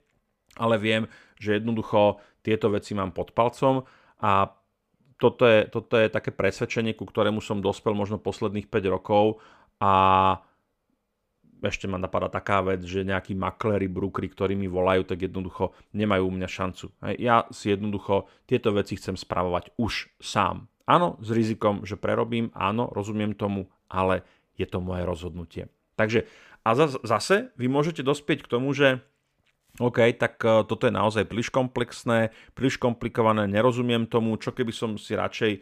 ale viem, že jednoducho tieto veci mám pod palcom a... Toto je, toto je také presvedčenie, ku ktorému som dospel možno posledných 5 rokov a ešte ma napadá taká vec, že nejakí makléri, brúkry, ktorí mi volajú, tak jednoducho nemajú u mňa šancu. Ja si jednoducho tieto veci chcem spravovať už sám. Áno, s rizikom, že prerobím, áno, rozumiem tomu, ale je to moje rozhodnutie. Takže a zase vy môžete dospieť k tomu, že... OK, tak toto je naozaj príliš komplexné, príliš komplikované, nerozumiem tomu, čo keby som si radšej